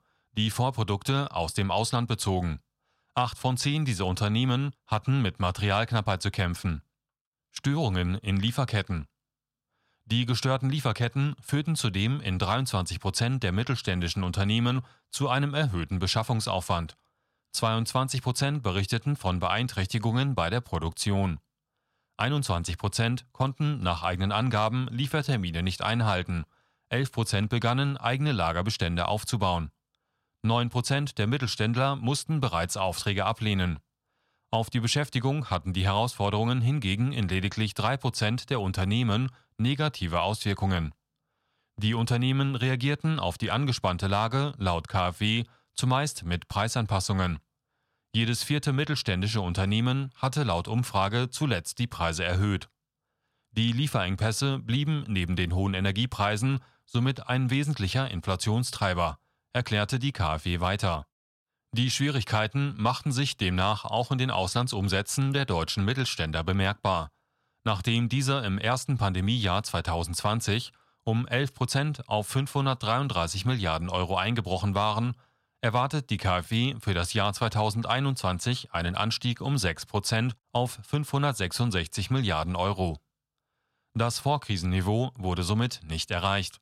die Vorprodukte aus dem Ausland bezogen. Acht von zehn dieser Unternehmen hatten mit Materialknappheit zu kämpfen. Störungen in Lieferketten Die gestörten Lieferketten führten zudem in 23 Prozent der mittelständischen Unternehmen zu einem erhöhten Beschaffungsaufwand. 22% berichteten von Beeinträchtigungen bei der Produktion. 21% konnten nach eigenen Angaben Liefertermine nicht einhalten. 11% begannen, eigene Lagerbestände aufzubauen. 9% der Mittelständler mussten bereits Aufträge ablehnen. Auf die Beschäftigung hatten die Herausforderungen hingegen in lediglich 3% der Unternehmen negative Auswirkungen. Die Unternehmen reagierten auf die angespannte Lage, laut KfW, Zumeist mit Preisanpassungen. Jedes vierte mittelständische Unternehmen hatte laut Umfrage zuletzt die Preise erhöht. Die Lieferengpässe blieben neben den hohen Energiepreisen somit ein wesentlicher Inflationstreiber, erklärte die KfW weiter. Die Schwierigkeiten machten sich demnach auch in den Auslandsumsätzen der deutschen Mittelständler bemerkbar. Nachdem diese im ersten Pandemiejahr 2020 um 11 Prozent auf 533 Milliarden Euro eingebrochen waren. Erwartet die KfW für das Jahr 2021 einen Anstieg um 6% auf 566 Milliarden Euro. Das Vorkrisenniveau wurde somit nicht erreicht.